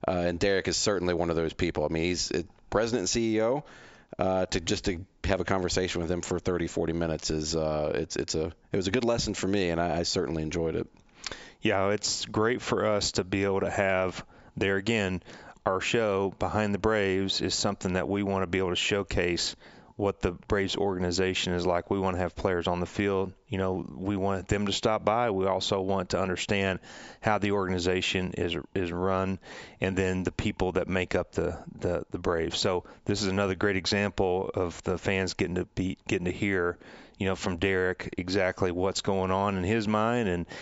and Derek is certainly one of those people. I mean, he's president and CEO. Uh, to just to have a conversation with them for 30, 40 minutes is uh it's it's a it was a good lesson for me and I, I certainly enjoyed it. Yeah, it's great for us to be able to have there again, our show behind the Braves is something that we want to be able to showcase what the Braves organization is like. We want to have players on the field, you know, we want them to stop by. We also want to understand how the organization is is run and then the people that make up the the the brave so this is another great example of the fans getting to be getting to hear you know from Derek exactly what's going on in his mind and